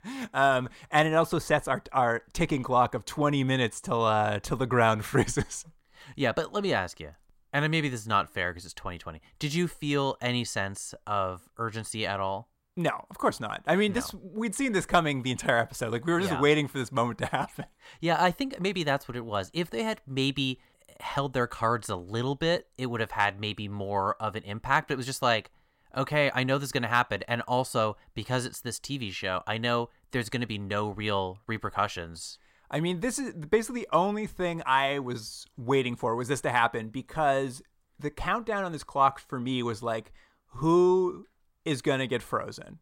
and it also sets our our ticking clock of twenty minutes till uh, till the ground freezes. Yeah, but let me ask you, and maybe this is not fair because it's twenty twenty. Did you feel any sense of urgency at all? No, of course not. I mean, no. this we'd seen this coming the entire episode. Like we were just yeah. waiting for this moment to happen. Yeah, I think maybe that's what it was. If they had maybe held their cards a little bit, it would have had maybe more of an impact. But it was just like, okay, I know this is going to happen, and also because it's this TV show, I know there's going to be no real repercussions. I mean, this is basically the only thing I was waiting for was this to happen because the countdown on this clock for me was like who. Is gonna get frozen.